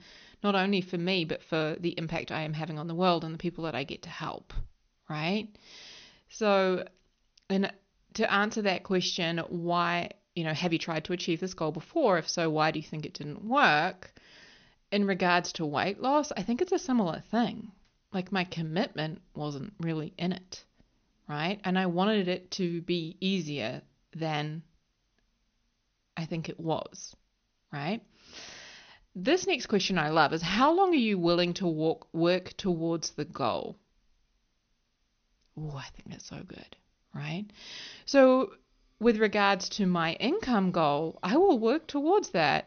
not only for me but for the impact i am having on the world and the people that i get to help right so and to answer that question why you know have you tried to achieve this goal before if so why do you think it didn't work in regards to weight loss, I think it's a similar thing. Like my commitment wasn't really in it, right? And I wanted it to be easier than I think it was, right? This next question I love is how long are you willing to walk work towards the goal? Oh, I think that's so good, right? So with regards to my income goal i will work towards that